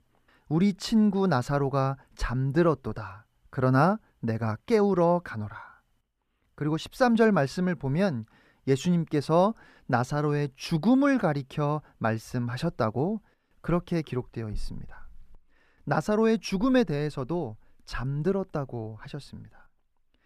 우리 친구 나사로가 잠들었도다. 그러나 내가 깨우러 가노라. 그리고 13절 말씀을 보면 예수님께서 나사로의 죽음을 가리켜 말씀하셨다고 그렇게 기록되어 있습니다. 나사로의 죽음에 대해서도 잠들었다고 하셨습니다.